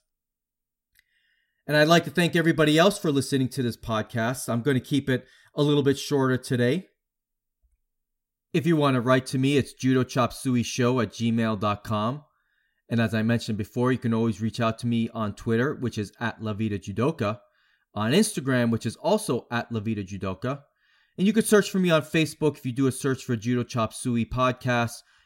And I'd like to thank everybody else for listening to this podcast. I'm going to keep it a little bit shorter today. If you want to write to me, it's judo chopsui show at gmail.com. And as I mentioned before, you can always reach out to me on Twitter, which is at vida Judoka on instagram which is also at lavita judoka and you can search for me on facebook if you do a search for judo chop suey podcast